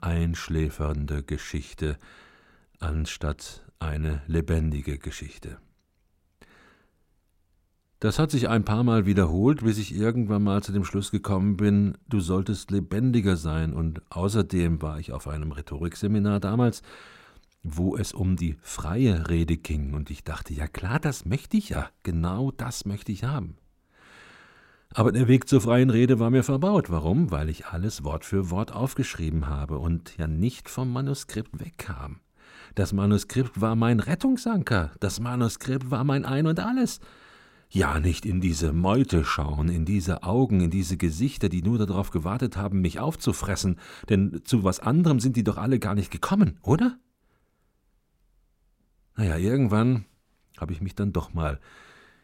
einschläfernde Geschichte, anstatt eine lebendige Geschichte. Das hat sich ein paar Mal wiederholt, bis ich irgendwann mal zu dem Schluss gekommen bin, du solltest lebendiger sein. Und außerdem war ich auf einem Rhetorikseminar damals wo es um die freie Rede ging, und ich dachte, ja klar, das möchte ich ja, genau das möchte ich haben. Aber der Weg zur freien Rede war mir verbaut. Warum? Weil ich alles Wort für Wort aufgeschrieben habe und ja nicht vom Manuskript wegkam. Das Manuskript war mein Rettungsanker, das Manuskript war mein Ein und alles. Ja, nicht in diese Meute schauen, in diese Augen, in diese Gesichter, die nur darauf gewartet haben, mich aufzufressen, denn zu was anderem sind die doch alle gar nicht gekommen, oder? Naja, irgendwann habe ich mich dann doch mal